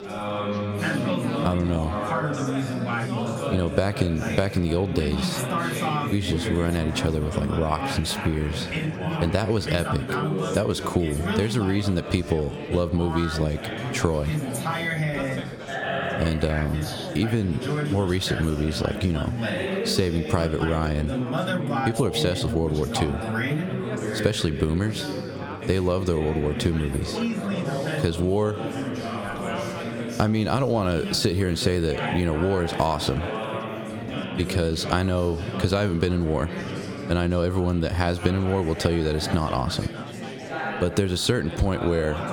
I don't know. You know, back in back in the old days, we used to just run at each other with like rocks and spears. And that was epic. That was cool. There's a reason that people love movies like Troy. And um, even more recent movies like, you know, Saving Private Ryan. People are obsessed with World War II, especially boomers. They love their World War II movies. Because war, I mean, I don't want to sit here and say that, you know, war is awesome. Because I know, because I haven't been in war and i know everyone that has been in war will tell you that it's not awesome but there's a certain point where